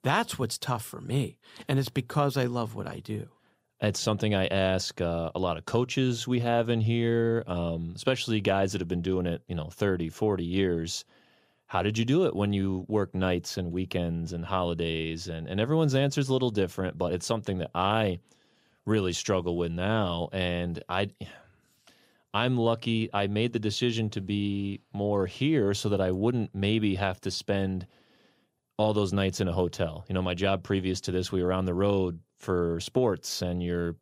that's what's tough for me and it's because i love what i do it's something i ask uh, a lot of coaches we have in here um, especially guys that have been doing it you know 30 40 years how did you do it when you work nights and weekends and holidays and, and everyone's answer is a little different but it's something that i really struggle with now and i I'm lucky I made the decision to be more here so that I wouldn't maybe have to spend all those nights in a hotel. You know, my job previous to this, we were on the road for sports, and you're